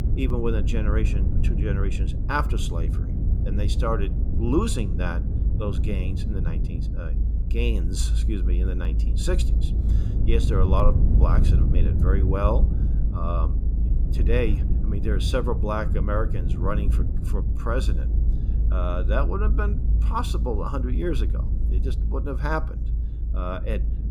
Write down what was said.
even within a generation two generations after slavery and they started losing that those gains in the 19, uh, gains excuse me in the 1960s. Yes, there are a lot of blacks that have made it very well um, today, i mean, there are several black americans running for, for president. Uh, that wouldn't have been possible 100 years ago. it just wouldn't have happened. Uh, and